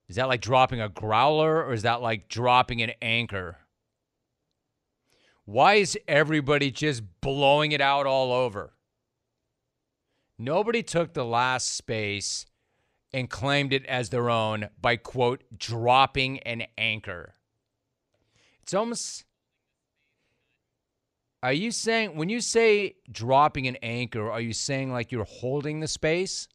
Is that like dropping a growler, or is that like dropping an anchor? Why is everybody just blowing it out all over? Nobody took the last space and claimed it as their own by, quote, dropping an anchor. It's almost. Are you saying when you say dropping an anchor, are you saying like you're holding the space?